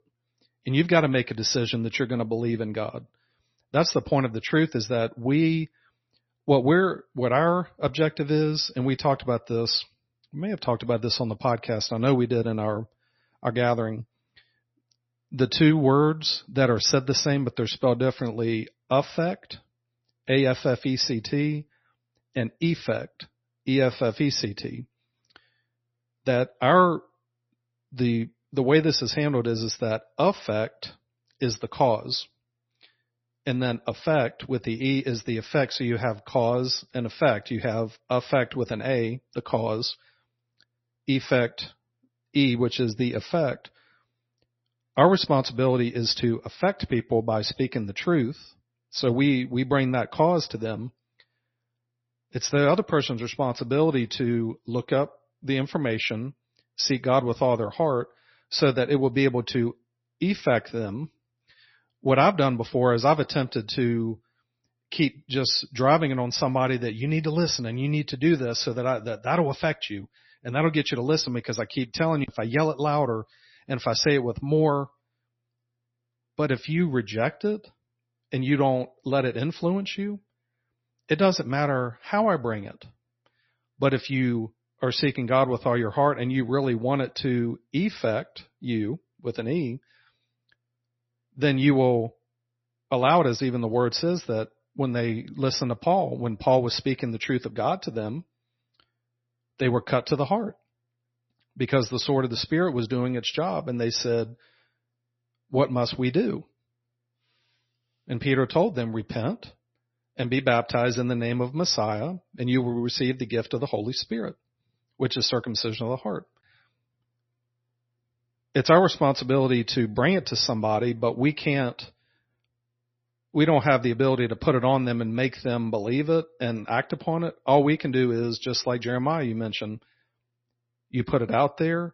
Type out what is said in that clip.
and you've got to make a decision that you're going to believe in god that's the point of the truth is that we what we're what our objective is and we talked about this we may have talked about this on the podcast i know we did in our our gathering the two words that are said the same but they're spelled differently affect Affect and effect, effect. That our the the way this is handled is is that effect is the cause, and then effect with the e is the effect. So you have cause and effect. You have effect with an a, the cause. Effect, e, which is the effect. Our responsibility is to affect people by speaking the truth. So, we, we bring that cause to them. It's the other person's responsibility to look up the information, seek God with all their heart, so that it will be able to affect them. What I've done before is I've attempted to keep just driving it on somebody that you need to listen and you need to do this so that, I, that that'll affect you and that'll get you to listen because I keep telling you if I yell it louder and if I say it with more, but if you reject it, and you don't let it influence you it doesn't matter how i bring it but if you are seeking god with all your heart and you really want it to effect you with an e then you will allow it as even the word says that when they listened to paul when paul was speaking the truth of god to them they were cut to the heart because the sword of the spirit was doing its job and they said what must we do And Peter told them, Repent and be baptized in the name of Messiah, and you will receive the gift of the Holy Spirit, which is circumcision of the heart. It's our responsibility to bring it to somebody, but we can't, we don't have the ability to put it on them and make them believe it and act upon it. All we can do is, just like Jeremiah, you mentioned, you put it out there